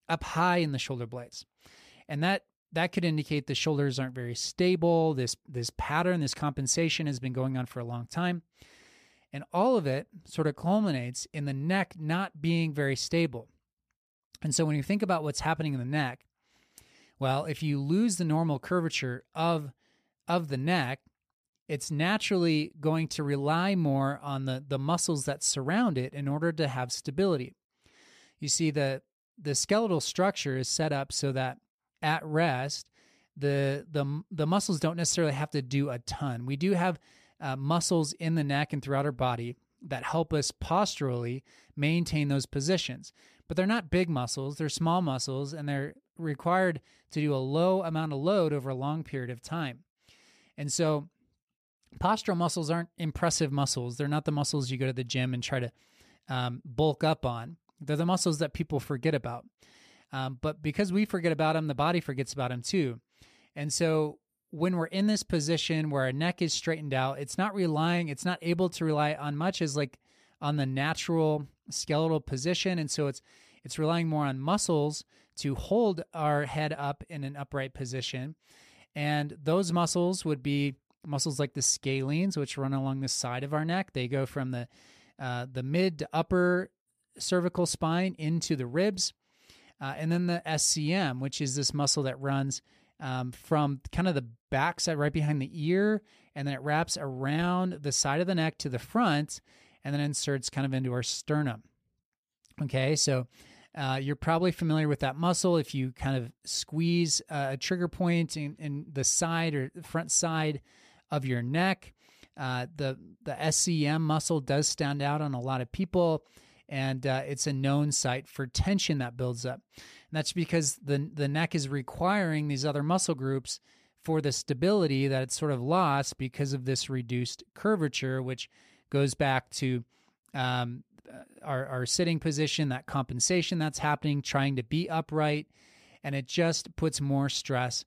up high in the shoulder blades and that that could indicate the shoulders aren't very stable this this pattern this compensation has been going on for a long time and all of it sort of culminates in the neck not being very stable and so when you think about what's happening in the neck well if you lose the normal curvature of of the neck it's naturally going to rely more on the, the muscles that surround it in order to have stability. You see, the, the skeletal structure is set up so that at rest, the, the, the muscles don't necessarily have to do a ton. We do have uh, muscles in the neck and throughout our body that help us posturally maintain those positions, but they're not big muscles, they're small muscles, and they're required to do a low amount of load over a long period of time. And so, postural muscles aren't impressive muscles they're not the muscles you go to the gym and try to um, bulk up on they're the muscles that people forget about um, but because we forget about them the body forgets about them too and so when we're in this position where our neck is straightened out it's not relying it's not able to rely on much as like on the natural skeletal position and so it's it's relying more on muscles to hold our head up in an upright position and those muscles would be Muscles like the scalenes, which run along the side of our neck, they go from the, uh, the mid to upper cervical spine into the ribs. Uh, and then the SCM, which is this muscle that runs um, from kind of the back side, right behind the ear, and then it wraps around the side of the neck to the front and then inserts kind of into our sternum okay so uh, you're probably familiar with that muscle if you kind of squeeze a trigger point in, in the side or front side of your neck uh, the the sem muscle does stand out on a lot of people and uh, it's a known site for tension that builds up and that's because the, the neck is requiring these other muscle groups for the stability that it's sort of lost because of this reduced curvature which goes back to um, our, our sitting position, that compensation that's happening, trying to be upright and it just puts more stress